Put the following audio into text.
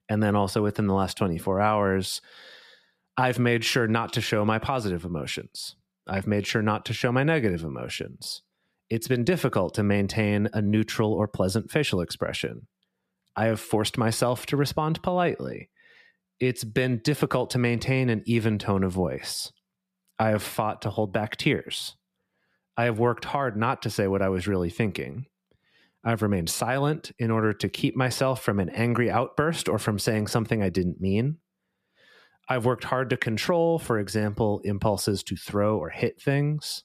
and then also within the last twenty four hours, I've made sure not to show my positive emotions. I've made sure not to show my negative emotions. It's been difficult to maintain a neutral or pleasant facial expression. I have forced myself to respond politely. It's been difficult to maintain an even tone of voice. I have fought to hold back tears. I have worked hard not to say what I was really thinking. I've remained silent in order to keep myself from an angry outburst or from saying something I didn't mean. I've worked hard to control, for example, impulses to throw or hit things.